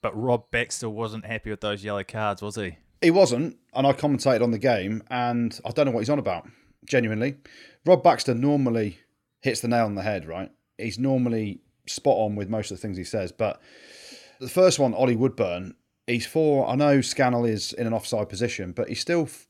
but rob baxter wasn't happy with those yellow cards, was he? he wasn't, and i commentated on the game, and i don't know what he's on about, genuinely. rob baxter normally hits the nail on the head, right? he's normally spot on with most of the things he says, but the first one, ollie woodburn, he's for, i know scanlon is in an offside position, but he still